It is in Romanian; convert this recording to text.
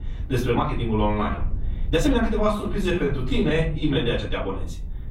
despre marketingul online. De asemenea, am câteva surprize pentru tine imediat ce te abonezi.